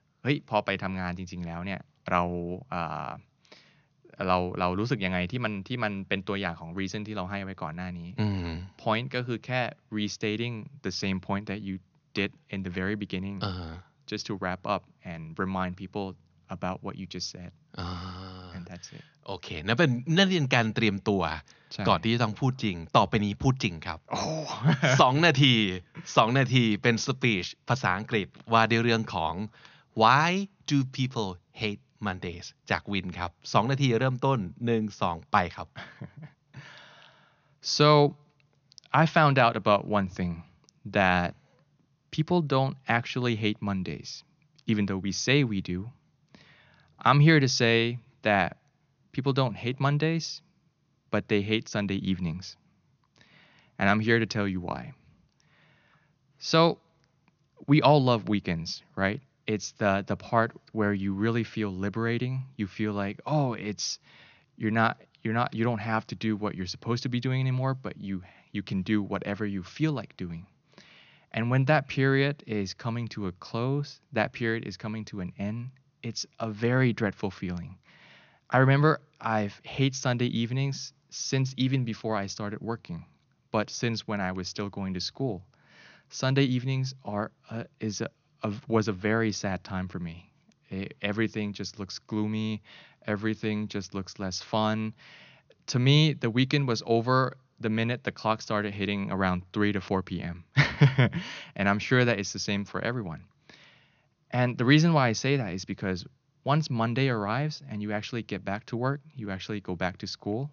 เฮ้ยพอไปทำงานจริงๆแล้วเนี่ยเรา uh, เราเรารู้สึกยังไงที่มันที่มันเป็นตัวอย่างของ reason ที่เราให้ไว้ก่อนหน้านี้ mm-hmm. point ก็คือแค่ restating the same point that you did in the very beginning uh-huh. just to wrap up and remind people about what you just said uh-huh. and that's it โอเคนั่นเป็นนการเตรียมตัวก่อนที่จะต้องพูดจริงต่อไปนี้พูดจริงครับสองนาทีสองนาทีเป็นสปีชภาษาอังกฤษว่าในเรื่องของ why do people hate Mondays จากวินครับสองนาทีเริ่มต้นหนึ่งสองไปครับ so I found out about one thing that people don't actually hate Mondays even though we say we do I'm here to say that people don't hate mondays but they hate sunday evenings and i'm here to tell you why so we all love weekends right it's the, the part where you really feel liberating you feel like oh it's you're not you're not you don't have to do what you're supposed to be doing anymore but you you can do whatever you feel like doing and when that period is coming to a close that period is coming to an end it's a very dreadful feeling I remember I have hate Sunday evenings since even before I started working, but since when I was still going to school, Sunday evenings are uh, is a, a, was a very sad time for me. It, everything just looks gloomy. Everything just looks less fun. To me, the weekend was over the minute the clock started hitting around three to four p.m. and I'm sure that it's the same for everyone. And the reason why I say that is because. Once Monday arrives and you actually get back to work, you actually go back to school,